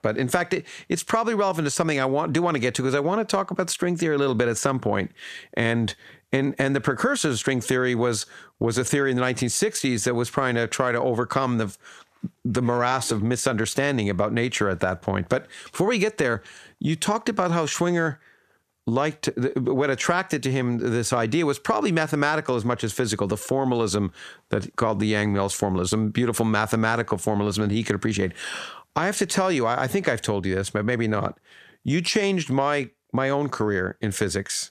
but in fact it, it's probably relevant to something I want do want to get to because I want to talk about string theory a little bit at some point point. and and and the precursor of string theory was was a theory in the 1960s that was trying to try to overcome the, the morass of misunderstanding about nature at that point. But before we get there, you talked about how Schwinger liked the, what attracted to him this idea was probably mathematical as much as physical, the formalism that he called the Yang Mills formalism, beautiful mathematical formalism that he could appreciate. I have to tell you, I, I think I've told you this, but maybe not. You changed my, my own career in physics